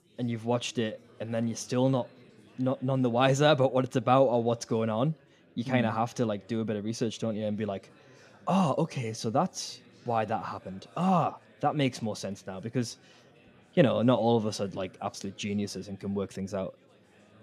and you've watched it and then you're still not, not none the wiser about what it's about or what's going on, you mm-hmm. kind of have to like do a bit of research, don't you? And be like, oh, okay, so that's why that happened. Ah, oh, that makes more sense now because, you know, not all of us are like absolute geniuses and can work things out